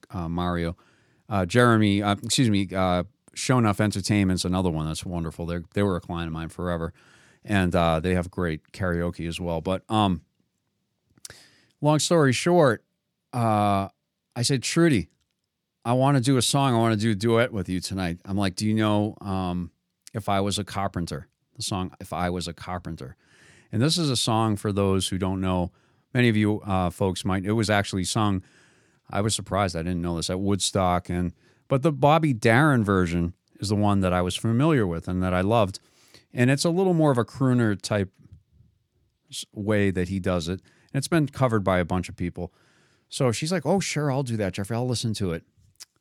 uh, Mario, uh, Jeremy. Uh, excuse me. Uh, Show Enough Entertainment's another one that's wonderful. They they were a client of mine forever, and uh, they have great karaoke as well. But um, long story short, uh, I said, Trudy, I want to do a song. I want to do It with you tonight. I'm like, do you know um, if I was a carpenter? The song, if I was a carpenter. And this is a song for those who don't know. Many of you uh, folks might. It was actually sung. I was surprised I didn't know this at Woodstock. And but the Bobby Darren version is the one that I was familiar with and that I loved. And it's a little more of a crooner type way that he does it. And it's been covered by a bunch of people. So she's like, "Oh, sure, I'll do that, Jeffrey. I'll listen to it."